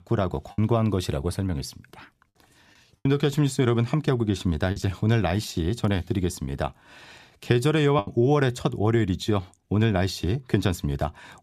권고한 것이라고 설명했습니다. 김덕현 심지수 여러분 함께하고 계십니다. 이제 오늘 날씨 전해드리겠습니다. 계절의 여왕 5월의 첫 월요일이지요. 오늘 날씨 괜찮습니다.